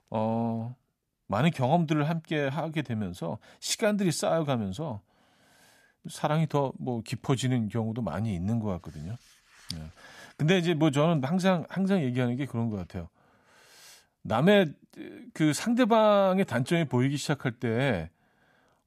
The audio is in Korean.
어 많은 경험들을 함께 하게 되면서 시간들이 쌓여가면서 사랑이 더뭐 깊어지는 경우도 많이 있는 것 같거든요. 네. 근데 이제 뭐 저는 항상 항상 얘기하는 게 그런 것 같아요. 남의 그 상대방의 단점이 보이기 시작할